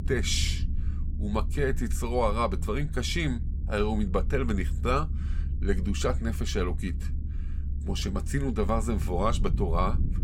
ומכה את יצרו הרע בדברים קשים, הרי הוא מתבטל ונכתע לקדושת נפש אלוקית. כמו שמצינו דבר זה מפורש בתורה,